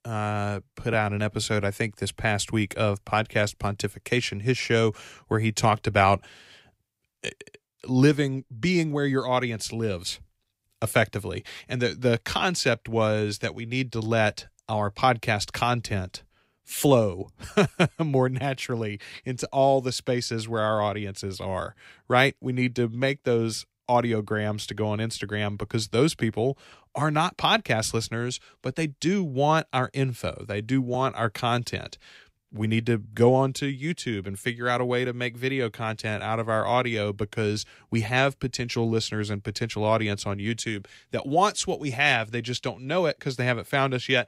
put out an episode, I think, this past week of podcast pontification, his show, where he talked about living, being where your audience lives, effectively. And the the concept was that we need to let our podcast content. Flow more naturally into all the spaces where our audiences are, right? We need to make those audiograms to go on Instagram because those people are not podcast listeners, but they do want our info. They do want our content. We need to go onto YouTube and figure out a way to make video content out of our audio because we have potential listeners and potential audience on YouTube that wants what we have. They just don't know it because they haven't found us yet